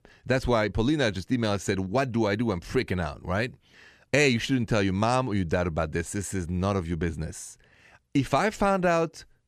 why Paulina just emailed and said, What do I do? I'm freaking out, right? Hey, you shouldn't tell your mom or your dad about this. This is none of your business. If I found out